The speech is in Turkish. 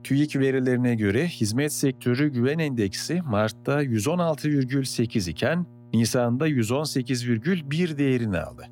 TÜİK verilerine göre hizmet sektörü güven endeksi Mart'ta 116,8 iken Nisan'da 118,1 değerini aldı.